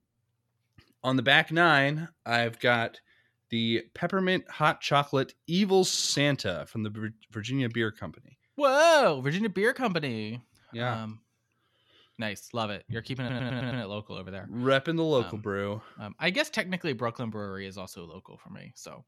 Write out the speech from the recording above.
on the back nine, I've got the peppermint hot chocolate evil Santa from the Virginia beer Company. whoa, Virginia beer Company yeah um, nice love it. you're keeping it local over there. Repping the local um, brew. Um, I guess technically Brooklyn brewery is also local for me so.